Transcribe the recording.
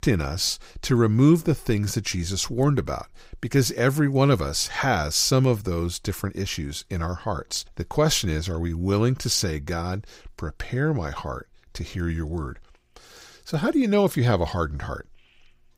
in us to remove the things that Jesus warned about. Because every one of us has some of those different issues in our hearts. The question is, are we willing to say, God, prepare my heart to hear your word? So, how do you know if you have a hardened heart?